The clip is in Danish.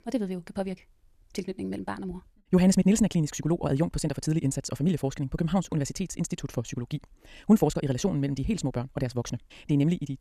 Og det ved vi jo, kan påvirke tilknytningen mellem barn og mor. Johannes Schmidt Nielsen er klinisk psykolog og adjunkt på Center for Tidlig Indsats og Familieforskning på Københavns Universitets Institut for Psykologi. Hun forsker i relationen mellem de helt små børn og deres voksne. Det er nemlig i de